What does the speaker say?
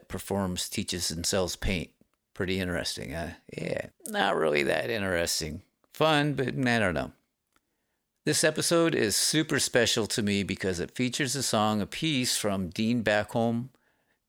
performs, teaches, and sells paint. Pretty interesting, huh? Yeah. Not really that interesting. Fun, but I don't know. This episode is super special to me because it features a song, a piece from Dean Backholm,